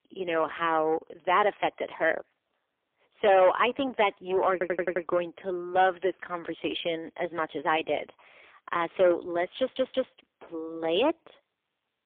you know how that affected her. So I think that you are going to love this conversation as much as I did. Uh, so let's just play it.